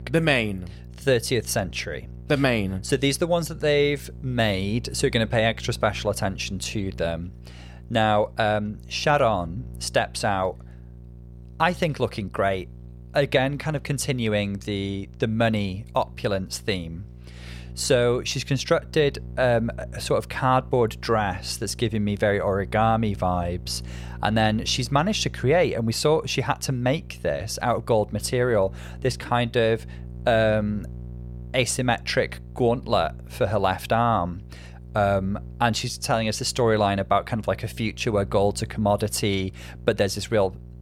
The main. Thirtieth century. The main. So these are the ones that they've made, so we're gonna pay extra special attention to them. Now, um Sharon steps out, I think looking great, again kind of continuing the the money opulence theme. So she's constructed um, a sort of cardboard dress that's giving me very origami vibes. And then she's managed to create, and we saw she had to make this out of gold material, this kind of um, asymmetric gauntlet for her left arm. Um, and she's telling us the storyline about kind of like a future where gold's a commodity, but there's this real